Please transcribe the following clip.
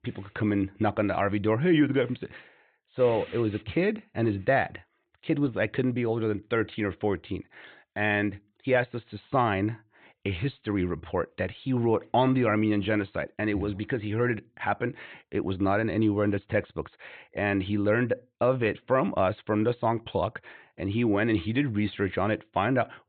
People could come in, knock on the RV door. Hey, you're the guy from so it was a kid and his dad. The kid was I like, couldn't be older than 13 or 14, and he asked us to sign. A history report that he wrote on the Armenian genocide, and it was because he heard it happen. It was not in anywhere in those textbooks, and he learned of it from us, from the song Pluck. And he went and he did research on it, find out,